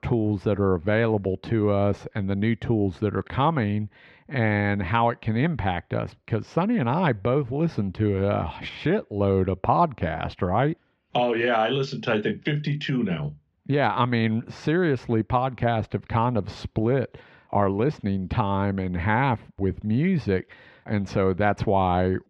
tools that are available to us, and the new tools that are coming and how it can impact us. Because Sonny and I both listen to a shitload of podcasts, right? Oh, yeah. I listen to, I think, 52 now. Yeah. I mean, seriously, podcasts have kind of split. Our listening time in half with music. And so that's why